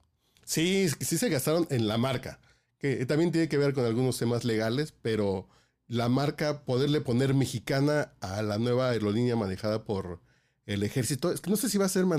Sí, sí se gastaron en la marca, que también tiene que ver con algunos temas legales, pero la marca, poderle poner mexicana a la nueva aerolínea manejada por el ejército, es que no sé si va a ser